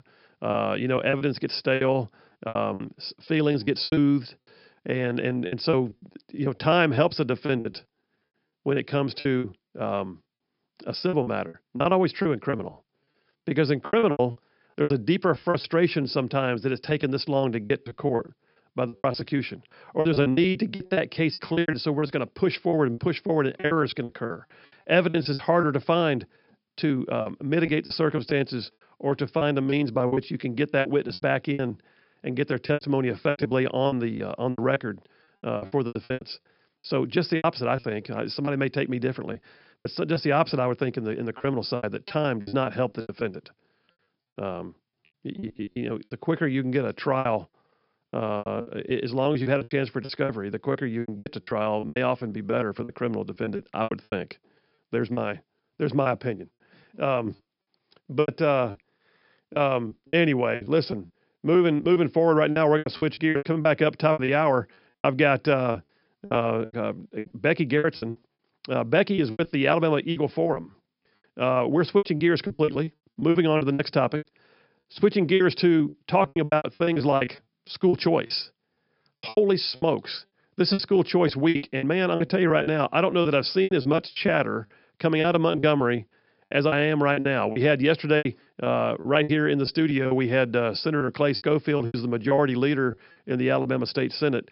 Uh, you know, evidence gets stale. Um, s- feelings get soothed, and and and so, you know, time helps a defendant when it comes to um, a civil matter. Not always true in criminal, because in criminal, there's a deeper frustration sometimes that it's taken this long to get to court by the prosecution, or there's a need to get that case cleared, so we're just going to push forward and push forward, and errors can occur. Evidence is harder to find to um, mitigate the circumstances or to find a means by which you can get that witness back in and get their testimony effectively on the, uh, on the record uh, for the defense. So, just the opposite, I think. Somebody may take me differently, but so just the opposite, I would think, in the, in the criminal side, that time does not help the defendant. Um, you, you know, the quicker you can get a trial, uh, as long as you've had a chance for discovery, the quicker you can get to trial may often be better for the criminal defendant, I would think. There's my, there's my opinion. Um, but uh, um, anyway, listen, moving, moving forward right now, we're going to switch gears. Coming back up top of the hour, I've got uh, uh, uh, Becky Gerritsen. Uh, Becky is with the Alabama Eagle Forum. Uh, we're switching gears completely, moving on to the next topic, switching gears to talking about things like school choice. Holy smokes, this is school choice week. And man, I'm going to tell you right now, I don't know that I've seen as much chatter. Coming out of Montgomery as I am right now. We had yesterday, uh, right here in the studio, we had uh, Senator Clay Schofield, who's the majority leader in the Alabama State Senate.